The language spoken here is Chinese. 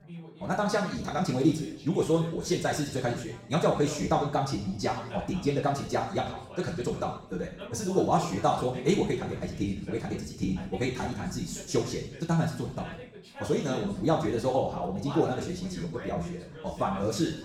哦，那当像以弹钢琴为例子，如果说我现在四十几岁开始学，你要叫我可以学到跟钢琴名家哦，顶尖的钢琴家一样好，这可能就做不到嘛，对不对？可是如果我要学到说，诶、欸，我可以弹给孩子听，我可以弹给自己听，我可以弹一弹自己休闲，这当然是做得到的。哦，所以呢，我们不要觉得说，哦，好，我们已经过了那个学习期，我们就不要学了。哦，反而是。